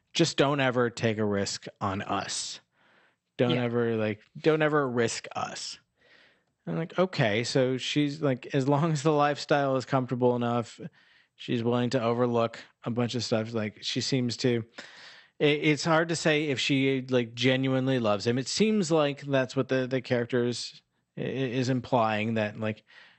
just don't ever take a risk on us. Don't yeah. ever like. Don't ever risk us. I'm like, okay. So she's like, as long as the lifestyle is comfortable enough, she's willing to overlook a bunch of stuff. Like she seems to. It, it's hard to say if she like genuinely loves him. It seems like that's what the the characters is implying that like